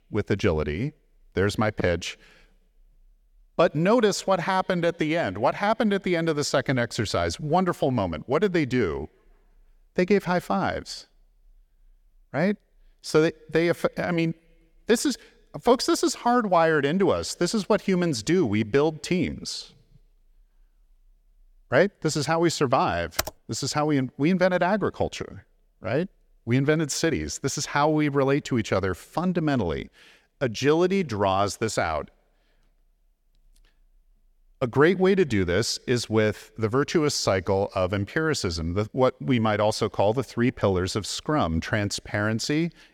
with agility. There's my pitch. But notice what happened at the end. What happened at the end of the second exercise? Wonderful moment. What did they do? They gave high fives, right? So they—they. They, I mean, this is folks. This is hardwired into us. This is what humans do. We build teams, right? This is how we survive. This is how we we invented agriculture, right? We invented cities. This is how we relate to each other fundamentally. Agility draws this out. A great way to do this is with the virtuous cycle of empiricism, the, what we might also call the three pillars of Scrum: transparency,